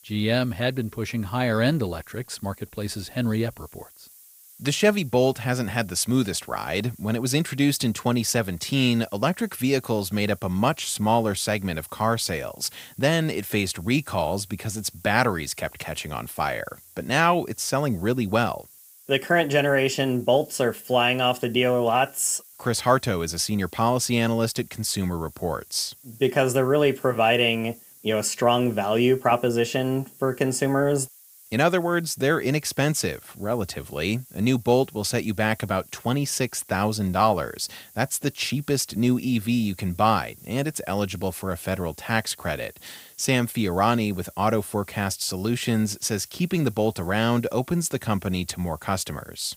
GM had been pushing higher end electrics, Marketplace's Henry Epp reports. The Chevy Bolt hasn't had the smoothest ride. When it was introduced in 2017, electric vehicles made up a much smaller segment of car sales. Then it faced recalls because its batteries kept catching on fire. But now it's selling really well. The current generation bolts are flying off the dealer lots. Chris Harto is a senior policy analyst at Consumer Reports. Because they're really providing, you know, a strong value proposition for consumers. In other words, they're inexpensive, relatively. A new Bolt will set you back about $26,000. That's the cheapest new EV you can buy, and it's eligible for a federal tax credit. Sam Fiorani with Auto Forecast Solutions says keeping the Bolt around opens the company to more customers.